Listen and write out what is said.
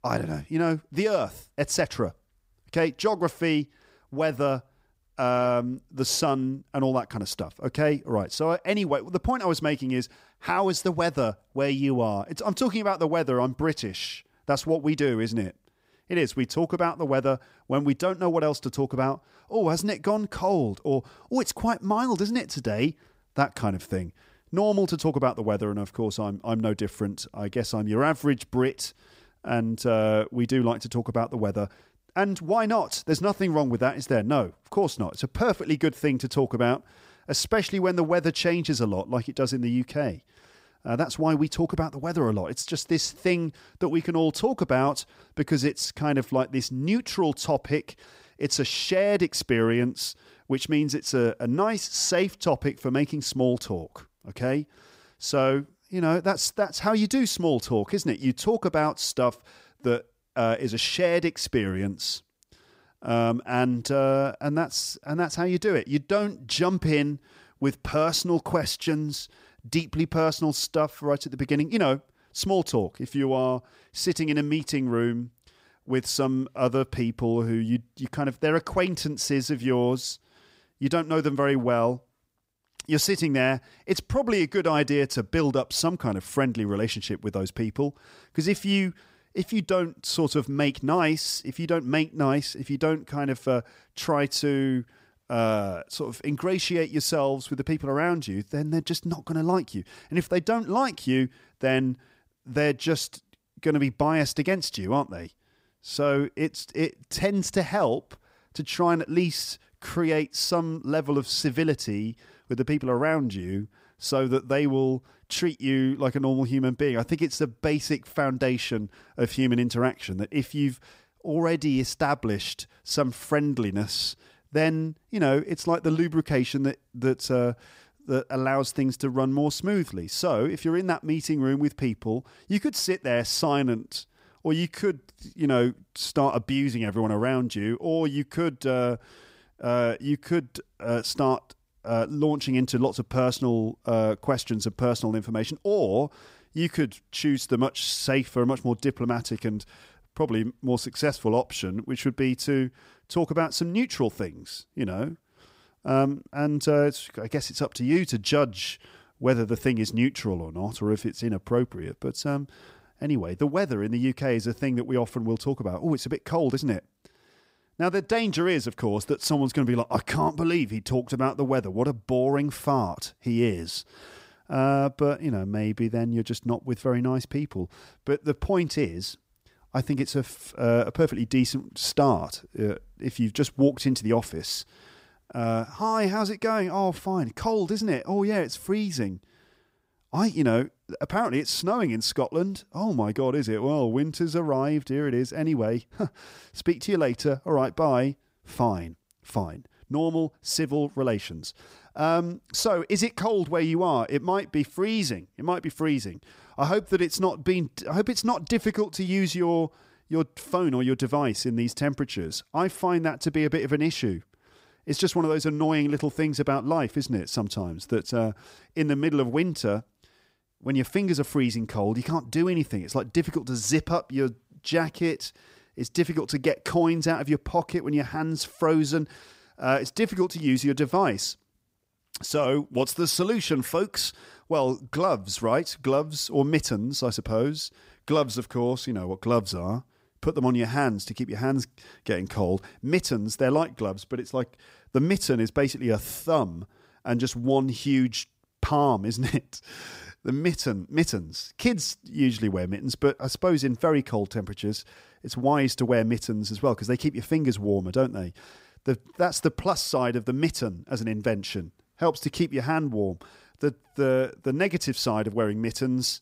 I don't know, you know, the Earth, etc. Okay, geography, weather, um, the sun, and all that kind of stuff. Okay, right. So anyway, the point I was making is, how is the weather where you are? It's, I'm talking about the weather. I'm British. That's what we do, isn't it? It is. We talk about the weather when we don't know what else to talk about. Oh, hasn't it gone cold? Or oh, it's quite mild, isn't it today? That kind of thing. Normal to talk about the weather, and of course, I'm, I'm no different. I guess I'm your average Brit, and uh, we do like to talk about the weather. And why not? There's nothing wrong with that, is there? No, of course not. It's a perfectly good thing to talk about, especially when the weather changes a lot, like it does in the UK. Uh, that's why we talk about the weather a lot. It's just this thing that we can all talk about because it's kind of like this neutral topic. It's a shared experience, which means it's a, a nice, safe topic for making small talk okay so you know that's that's how you do small talk isn't it you talk about stuff that uh, is a shared experience um, and uh, and that's and that's how you do it you don't jump in with personal questions deeply personal stuff right at the beginning you know small talk if you are sitting in a meeting room with some other people who you you kind of they're acquaintances of yours you don't know them very well you 're sitting there it 's probably a good idea to build up some kind of friendly relationship with those people because if you if you don't sort of make nice if you don 't make nice if you don 't kind of uh, try to uh, sort of ingratiate yourselves with the people around you then they 're just not going to like you and if they don 't like you, then they 're just going to be biased against you aren 't they so it's It tends to help to try and at least create some level of civility with the people around you so that they will treat you like a normal human being i think it's the basic foundation of human interaction that if you've already established some friendliness then you know it's like the lubrication that that uh, that allows things to run more smoothly so if you're in that meeting room with people you could sit there silent or you could you know start abusing everyone around you or you could uh, uh, you could uh, start uh, launching into lots of personal uh, questions of personal information or you could choose the much safer, much more diplomatic and probably more successful option, which would be to talk about some neutral things, you know. Um, and uh, it's, i guess it's up to you to judge whether the thing is neutral or not or if it's inappropriate. but um, anyway, the weather in the uk is a thing that we often will talk about. oh, it's a bit cold, isn't it? Now the danger is, of course, that someone's going to be like, "I can't believe he talked about the weather. What a boring fart he is!" Uh, but you know, maybe then you're just not with very nice people. But the point is, I think it's a f- uh, a perfectly decent start uh, if you've just walked into the office. Uh, Hi, how's it going? Oh, fine. Cold, isn't it? Oh, yeah, it's freezing. I, you know, apparently it's snowing in Scotland. Oh my God, is it? Well, winter's arrived. Here it is. Anyway, huh, speak to you later. All right, bye. Fine, fine, normal civil relations. Um, so, is it cold where you are? It might be freezing. It might be freezing. I hope that it's not been. I hope it's not difficult to use your your phone or your device in these temperatures. I find that to be a bit of an issue. It's just one of those annoying little things about life, isn't it? Sometimes that uh, in the middle of winter. When your fingers are freezing cold, you can't do anything. It's like difficult to zip up your jacket. It's difficult to get coins out of your pocket when your hand's frozen. Uh, it's difficult to use your device. So, what's the solution, folks? Well, gloves, right? Gloves or mittens, I suppose. Gloves, of course, you know what gloves are. Put them on your hands to keep your hands getting cold. Mittens, they're like gloves, but it's like the mitten is basically a thumb and just one huge palm, isn't it? the mitten mittens kids usually wear mittens but i suppose in very cold temperatures it's wise to wear mittens as well because they keep your fingers warmer don't they the, that's the plus side of the mitten as an invention helps to keep your hand warm the the, the negative side of wearing mittens